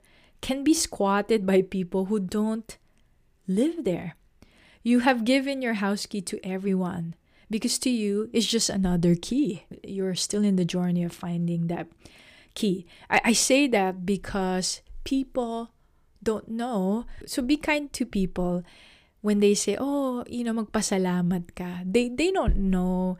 can be squatted by people who don't live there. You have given your house key to everyone. Because to you, it's just another key. You're still in the journey of finding that key. I, I say that because people don't know. So be kind to people when they say, Oh, you know, magpasalamat ka. They, they don't know